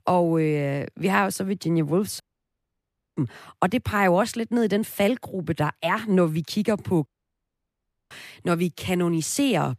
og øh, vi har også Virginia Woolf som dem. Og det peger jo også lidt ned i den faldgruppe, der er, når vi kigger på når vi kanoniserer